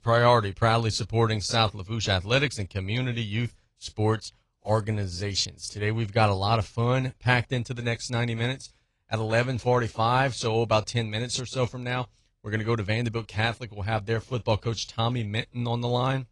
priority, proudly supporting South Lafouche Athletics and Community Youth Sports Organizations. Today we've got a lot of fun packed into the next 90 minutes at 11.45, so about 10 minutes or so from now, we're gonna go to Vanderbilt Catholic. We'll have their football coach Tommy Minton on the line.